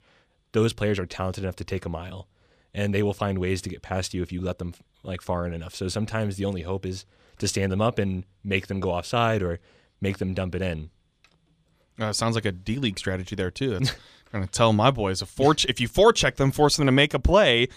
those players are talented enough to take a mile and they will find ways to get past you if you let them like far in enough so sometimes the only hope is to stand them up and make them go offside or make them dump it in uh, sounds like a d-league strategy there too that's, i'm gonna tell my boys if you four-check them force them to make a play